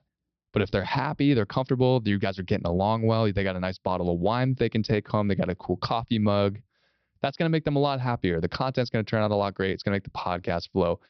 but if they're happy they're comfortable you guys are getting along well they got a nice bottle of wine they can take home they got a cool coffee mug that's going to make them a lot happier the content's going to turn out a lot great it's going to make the podcast flow